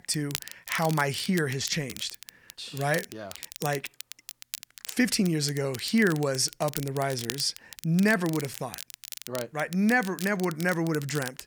to how my here has changed, right? Yeah, like. Fifteen years ago, here was up in the risers. Never would have thought, right? Right? Never, never, would, never would have dreamt